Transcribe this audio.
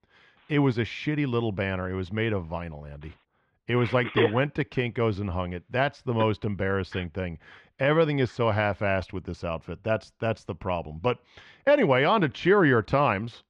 it was a shitty little banner. It was made of vinyl, Andy. It was like they went to Kinkos and hung it. That's the most embarrassing thing. Everything is so half assed with this outfit. That's that's the problem. But anyway, on to cheerier times.